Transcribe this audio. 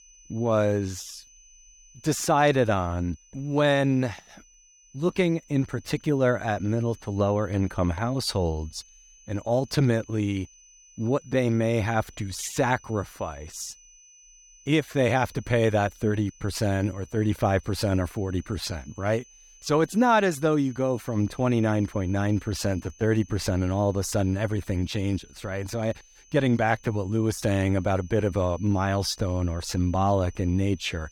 was decided on when looking in particular at middle to lower income households and ultimately what they may have to sacrifice if they have to pay that 30% or 35% or 40%, right? So, it's not as though you go from 29.9% to 30%, and all of a sudden everything changes, right? So, I, getting back to what Lou was saying about a bit of a milestone or symbolic in nature,